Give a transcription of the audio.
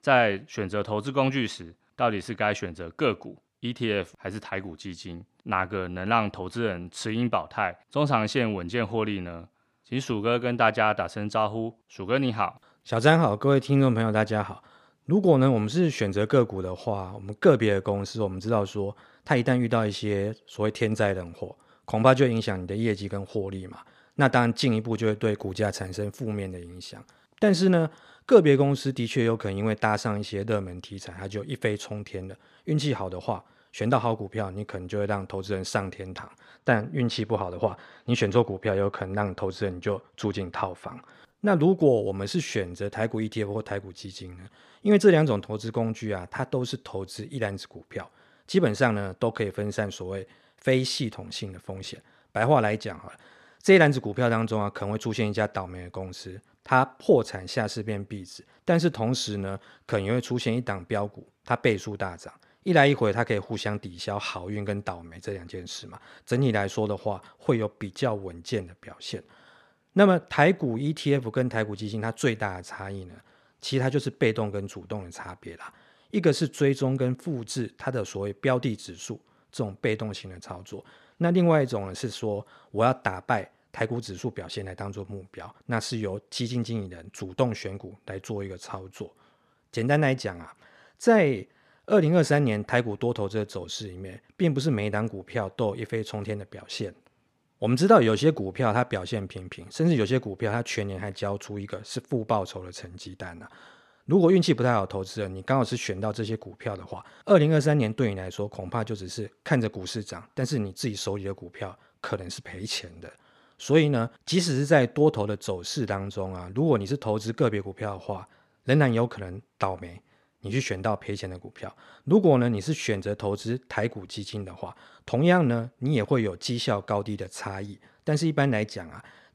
在选择投资工具时，到底是该选择个股？ETF 还是台股基金，哪个能让投资人持盈保泰、中长线稳健获利呢？请鼠哥跟大家打声招呼。鼠哥你好，小詹好，各位听众朋友大家好。如果呢我们是选择个股的话，我们个别的公司，我们知道说它一旦遇到一些所谓天灾人祸，恐怕就影响你的业绩跟获利嘛。那当然进一步就会对股价产生负面的影响。但是呢，个别公司的确有可能因为搭上一些热门题材，它就一飞冲天了。运气好的话。选到好股票，你可能就会让投资人上天堂；但运气不好的话，你选错股票，有可能让投资人就住进套房。那如果我们是选择台股 ETF 或台股基金呢？因为这两种投资工具啊，它都是投资一篮子股票，基本上呢都可以分散所谓非系统性的风险。白话来讲啊，这一篮子股票当中啊，可能会出现一家倒霉的公司，它破产、下市、变闭值；但是同时呢，可能也会出现一档标股，它倍数大涨。一来一回，它可以互相抵消好运跟倒霉这两件事嘛。整体来说的话，会有比较稳健的表现。那么台股 ETF 跟台股基金，它最大的差异呢，其实它就是被动跟主动的差别啦。一个是追踪跟复制它的所谓标的指数这种被动型的操作，那另外一种呢是说我要打败台股指数表现来当做目标，那是由基金经理人主动选股来做一个操作。简单来讲啊，在二零二三年台股多投资的走势里面，并不是每档股票都有一飞冲天的表现。我们知道有些股票它表现平平，甚至有些股票它全年还交出一个是负报酬的成绩单、啊、如果运气不太好投，投资人你刚好是选到这些股票的话，二零二三年对你来说恐怕就只是看着股市涨，但是你自己手里的股票可能是赔钱的。所以呢，即使是在多头的走势当中啊，如果你是投资个别股票的话，仍然有可能倒霉。你去选到赔钱的股票，如果呢，你是选择投资台股基金的话，同样呢，你也会有绩效高低的差异。但是，一般来讲啊